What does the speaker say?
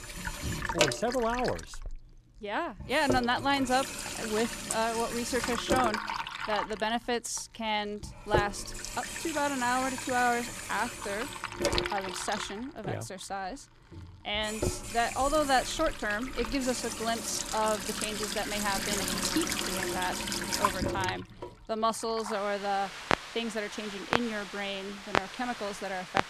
for several hours. Yeah, yeah. And then that lines up with uh, what research has shown. That the benefits can last up to about an hour to two hours after a session of yeah. exercise. And that, although that's short term, it gives us a glimpse of the changes that may happen if you keep doing that over time. The muscles or the things that are changing in your brain, the neurochemicals that are